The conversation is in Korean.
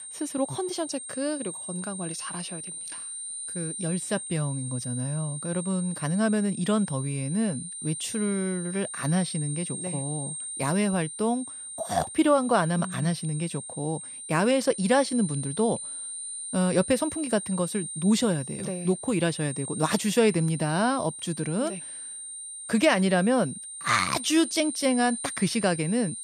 스스로 컨디션 체크, 그리고 건강 관리 잘하셔야 됩니다. 그, 열사병인 거잖아요. 그러니까 여러분, 가능하면은 이런 더위에는 외출을 안 하시는 게 좋고, 네. 야외 활동 꼭 필요한 거안 하면 음. 안 하시는 게 좋고, 야외에서 일하시는 분들도, 어, 옆에 선풍기 같은 것을 놓으셔야 돼요. 네. 놓고 일하셔야 되고, 놔주셔야 됩니다. 업주들은. 네. 그게 아니라면 아주 쨍쨍한 딱그 시각에는